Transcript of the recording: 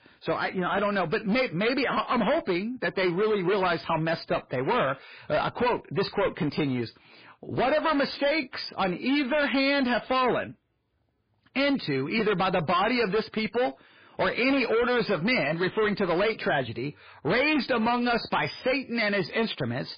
so i you know i don't know but may- maybe i'm hoping that they really realized how messed up they were uh, a quote this quote continues whatever mistakes on either hand have fallen into either by the body of this people or any orders of men referring to the late tragedy raised among us by Satan and his instruments,